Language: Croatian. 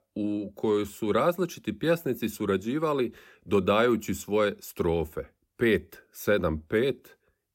u kojoj su različiti pjesnici surađivali dodajući svoje strofe